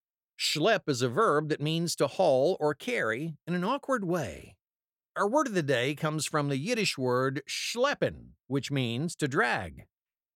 Schlepp is a verb that means to haul or carry in an awkward way. Our word of the day comes from the Yiddish word schleppen, which means to drag.